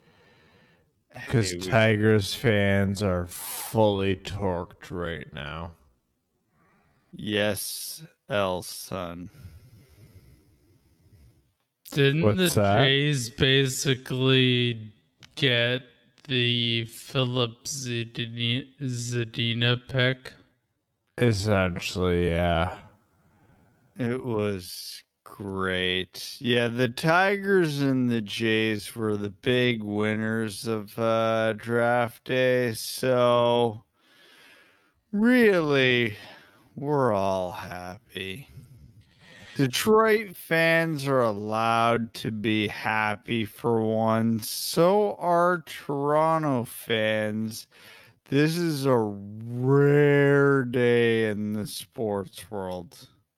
hey, Tigers man. fans are fully torqued right now. Yes, L son. Didn't What's the Jays that? basically get the Phillips Zedina pick? Essentially, yeah. It was great. Yeah, the Tigers and the Jays were the big winners of uh, draft day. So, really, we're all happy. Detroit fans are allowed to be happy for one. So are Toronto fans. This is a rare day in the sports world.